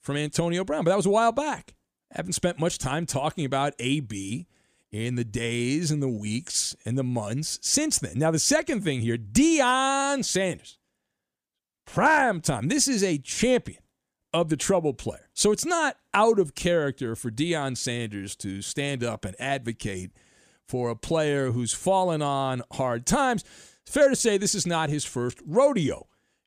from Antonio Brown. But that was a while back. I haven't spent much time talking about A B in the days and the weeks and the months since then. Now, the second thing here, Deion Sanders. Prime time. This is a champion of the trouble player. So it's not out of character for Deion Sanders to stand up and advocate for a player who's fallen on hard times. Fair to say, this is not his first rodeo